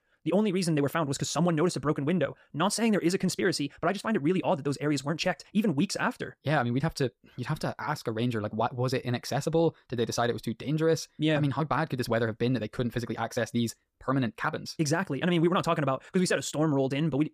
the only reason they were found was cause someone noticed a broken window not saying there is a conspiracy but i just find it really odd that those areas weren't checked even weeks after yeah i mean we'd have to You'd have to ask a ranger like what was it inaccessible? Did they decide it was too dangerous? Yeah, I mean, how bad could this weather have been that they couldn't physically access these permanent cabins? Exactly. and I mean, we were not talking about because we said a storm rolled in, but we